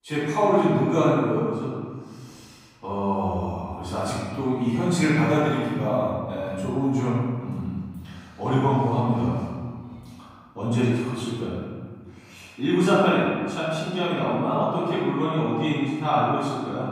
제 파워를 좀 능가하는 거예요. 그래서, 어, 그래서 아직도 이 현실을 받아들이기가 조금은 좀, 음, 어리벙벙합니다. 언제 이렇게 컸을까요? 1948님, 참 신기합니다. 엄마는 어떻게 물건이 어디에 있는지 다 알고 있을까요?